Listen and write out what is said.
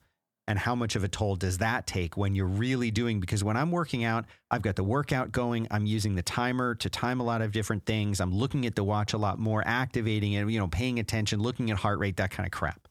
and how much of a toll does that take when you're really doing because when i'm working out i've got the workout going i'm using the timer to time a lot of different things i'm looking at the watch a lot more activating and you know paying attention looking at heart rate that kind of crap